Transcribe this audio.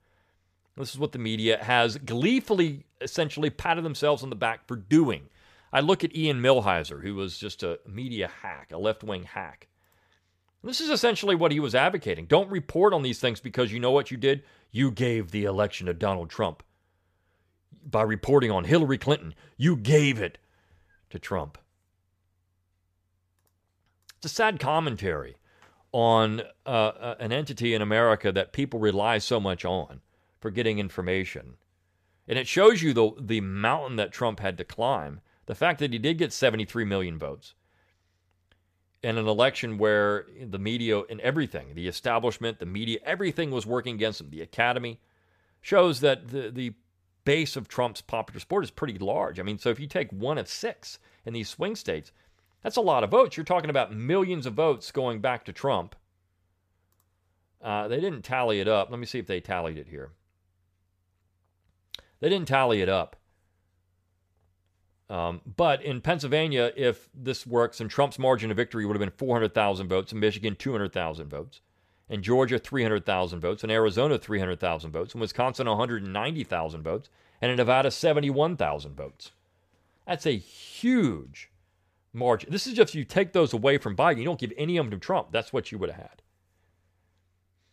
this is what the media has gleefully, essentially, patted themselves on the back for doing. I look at Ian Milheiser, who was just a media hack, a left wing hack. And this is essentially what he was advocating. Don't report on these things because you know what you did? You gave the election to Donald Trump. By reporting on Hillary Clinton, you gave it to Trump. It's a sad commentary on uh, an entity in America that people rely so much on for getting information. And it shows you the, the mountain that Trump had to climb, the fact that he did get 73 million votes in an election where the media and everything, the establishment, the media, everything was working against him. The academy shows that the, the base of Trump's popular support is pretty large. I mean, so if you take one of six in these swing states, that's a lot of votes. You're talking about millions of votes going back to Trump. Uh, they didn't tally it up. Let me see if they tallied it here. They didn't tally it up. Um, but in Pennsylvania, if this works, and Trump's margin of victory would have been 400,000 votes, in Michigan, 200,000 votes, and Georgia, 300,000 votes, and Arizona, 300,000 votes, and Wisconsin, 190,000 votes, and in Nevada, 71,000 votes. That's a huge. Margin. This is just you take those away from Biden. You don't give any of them to Trump. That's what you would have had.